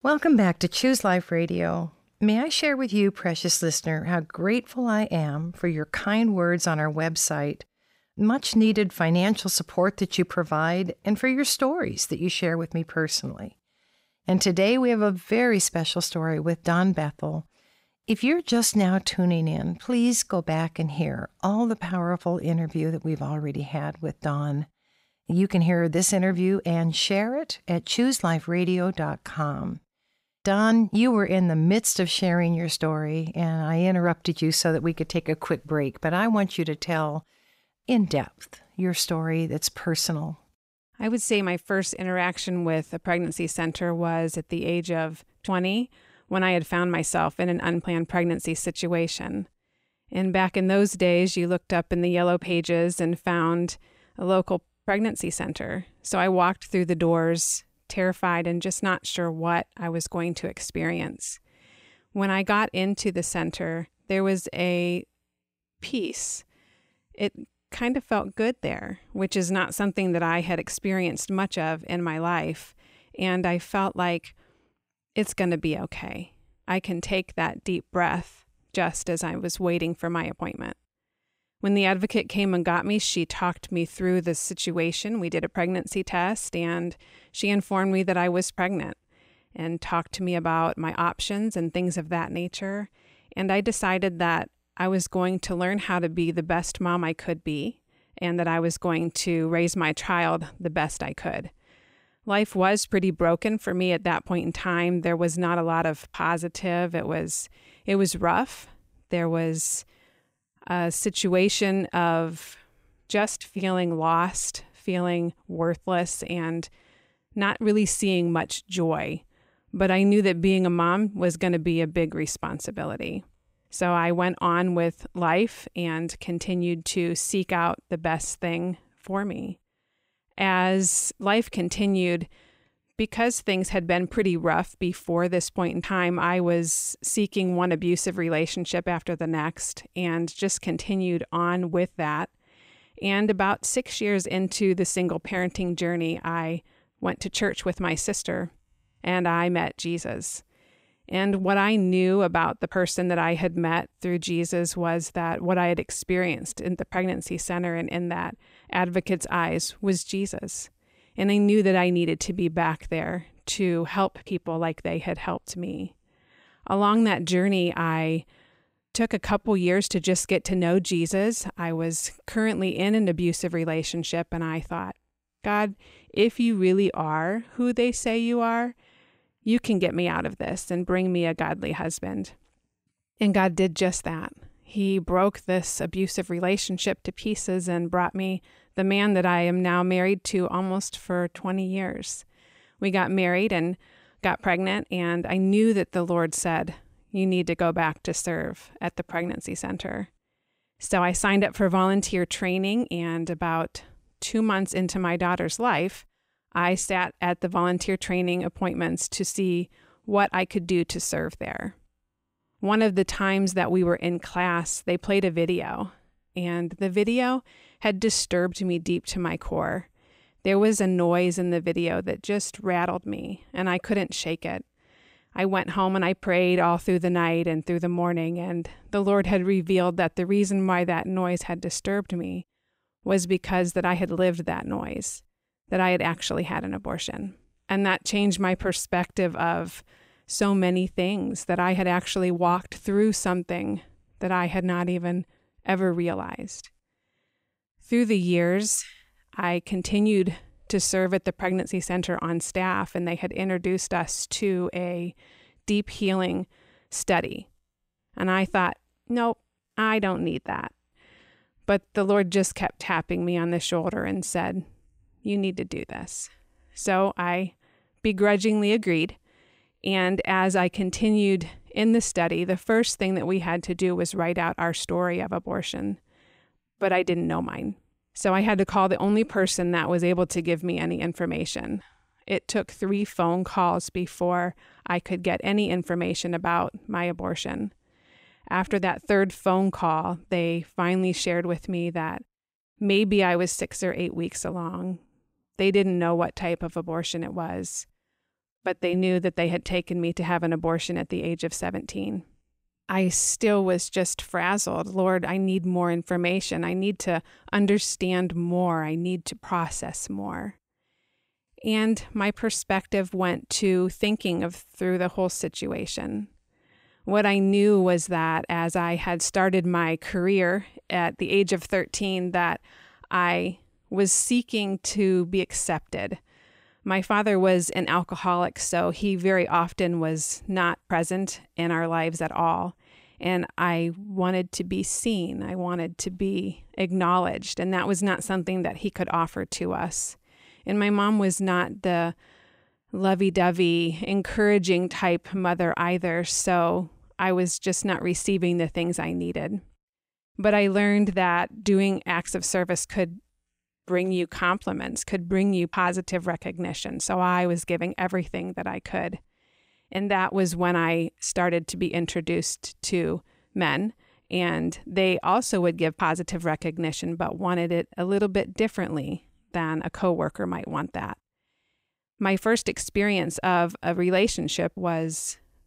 Welcome back to Choose Life Radio. May I share with you, precious listener, how grateful I am for your kind words on our website. Much needed financial support that you provide and for your stories that you share with me personally. And today we have a very special story with Don Bethel. If you're just now tuning in, please go back and hear all the powerful interview that we've already had with Don. You can hear this interview and share it at chooseliferadio.com. Don, you were in the midst of sharing your story and I interrupted you so that we could take a quick break, but I want you to tell in depth your story that's personal i would say my first interaction with a pregnancy center was at the age of 20 when i had found myself in an unplanned pregnancy situation and back in those days you looked up in the yellow pages and found a local pregnancy center so i walked through the doors terrified and just not sure what i was going to experience when i got into the center there was a peace it Kind of felt good there, which is not something that I had experienced much of in my life. And I felt like it's going to be okay. I can take that deep breath just as I was waiting for my appointment. When the advocate came and got me, she talked me through the situation. We did a pregnancy test and she informed me that I was pregnant and talked to me about my options and things of that nature. And I decided that. I was going to learn how to be the best mom I could be, and that I was going to raise my child the best I could. Life was pretty broken for me at that point in time. There was not a lot of positive, it was, it was rough. There was a situation of just feeling lost, feeling worthless, and not really seeing much joy. But I knew that being a mom was gonna be a big responsibility. So I went on with life and continued to seek out the best thing for me. As life continued, because things had been pretty rough before this point in time, I was seeking one abusive relationship after the next and just continued on with that. And about six years into the single parenting journey, I went to church with my sister and I met Jesus. And what I knew about the person that I had met through Jesus was that what I had experienced in the pregnancy center and in that advocate's eyes was Jesus. And I knew that I needed to be back there to help people like they had helped me. Along that journey, I took a couple years to just get to know Jesus. I was currently in an abusive relationship, and I thought, God, if you really are who they say you are, you can get me out of this and bring me a godly husband. And God did just that. He broke this abusive relationship to pieces and brought me the man that I am now married to almost for 20 years. We got married and got pregnant, and I knew that the Lord said, You need to go back to serve at the pregnancy center. So I signed up for volunteer training, and about two months into my daughter's life, I sat at the volunteer training appointments to see what I could do to serve there. One of the times that we were in class, they played a video and the video had disturbed me deep to my core. There was a noise in the video that just rattled me and I couldn't shake it. I went home and I prayed all through the night and through the morning and the Lord had revealed that the reason why that noise had disturbed me was because that I had lived that noise. That I had actually had an abortion. And that changed my perspective of so many things, that I had actually walked through something that I had not even ever realized. Through the years, I continued to serve at the Pregnancy Center on staff, and they had introduced us to a deep healing study. And I thought, nope, I don't need that. But the Lord just kept tapping me on the shoulder and said, You need to do this. So I begrudgingly agreed. And as I continued in the study, the first thing that we had to do was write out our story of abortion, but I didn't know mine. So I had to call the only person that was able to give me any information. It took three phone calls before I could get any information about my abortion. After that third phone call, they finally shared with me that maybe I was six or eight weeks along. They didn't know what type of abortion it was but they knew that they had taken me to have an abortion at the age of 17. I still was just frazzled. Lord, I need more information. I need to understand more. I need to process more. And my perspective went to thinking of through the whole situation. What I knew was that as I had started my career at the age of 13 that I was seeking to be accepted. My father was an alcoholic, so he very often was not present in our lives at all. And I wanted to be seen, I wanted to be acknowledged, and that was not something that he could offer to us. And my mom was not the lovey dovey, encouraging type mother either, so I was just not receiving the things I needed. But I learned that doing acts of service could bring you compliments could bring you positive recognition so i was giving everything that i could and that was when i started to be introduced to men and they also would give positive recognition but wanted it a little bit differently than a coworker might want that my first experience of a relationship was